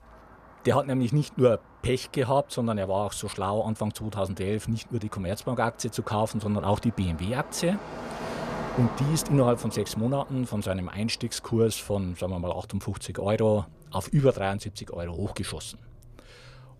Der hat nämlich nicht nur Pech gehabt, sondern er war auch so schlau Anfang 2011, nicht nur die Commerzbank-Aktie zu kaufen, sondern auch die BMW-Aktie. Und die ist innerhalb von sechs Monaten von seinem Einstiegskurs von, sagen wir mal, 58 Euro auf über 73 Euro hochgeschossen.